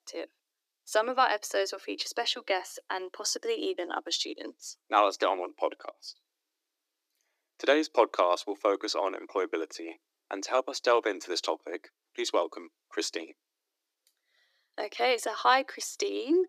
some of our episodes will feature special guests and possibly even other students. now let's get on with the podcast. today's podcast will focus on employability and to help us delve into this topic, please welcome christine. okay, so hi, christine.